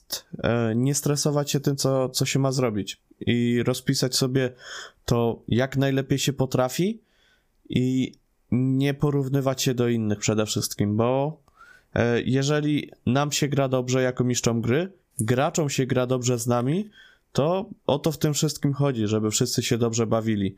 e, nie stresować się tym, co, co się ma zrobić i rozpisać sobie to, jak najlepiej się potrafi, i nie porównywać się do innych przede wszystkim, bo e, jeżeli nam się gra dobrze, jako mistrzom gry graczom się gra dobrze z nami to o to w tym wszystkim chodzi żeby wszyscy się dobrze bawili